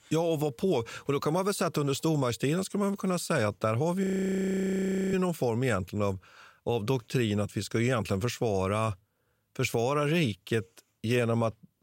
Ja, och, på. och då kan man väl, sätta under man väl kunna säga att under stormaktstiden så har vi någon form egentligen av, av doktrin att vi ska egentligen försvara, försvara riket genom att